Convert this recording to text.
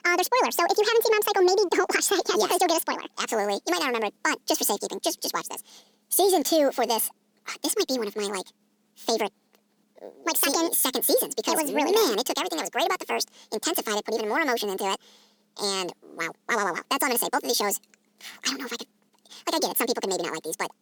uh, they're spoilers. So if you haven't seen Mom Cycle, maybe don't watch that yet yes. because you'll get a spoiler. Absolutely, you might not remember it, but just for safekeeping, just just watch this season two for this. Oh, this might be one of my like favorite. Like second Se- second seasons because it was really man, good. Man, it took everything that was great about the first, intensified it, put even more emotion into it. And wow. Wow. Wow. Wow. Wow. That's all I'm gonna say. Both of these shows I don't know if I could like I get it. Some people could maybe not like these, but